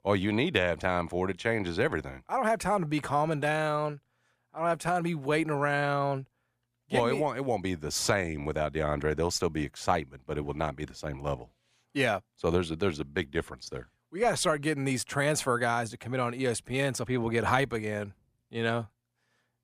Oh, you need to have time for it. It changes everything. I don't have time to be calming down. I don't have time to be waiting around. Get well, it won't it won't be the same without DeAndre. There'll still be excitement, but it will not be the same level. Yeah. So there's a there's a big difference there. We got to start getting these transfer guys to commit on ESPN, so people get hype again. You know,